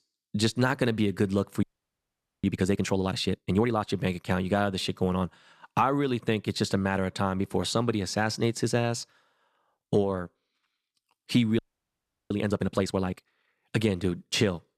just not going to be a good look for you because they control a lot of shit. And you already lost your bank account. You got other shit going on. I really think it's just a matter of time before somebody assassinates his ass or he really ends up in a place where, like, again, dude, chill,